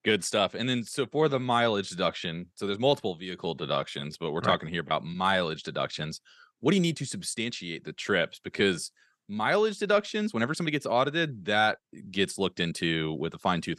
Good stuff. And then, so for the mileage deduction, so there's multiple vehicle deductions, but we're right. talking here about mileage deductions. What do you need to substantiate the trips? Because mileage deductions, whenever somebody gets audited, that gets looked into with a fine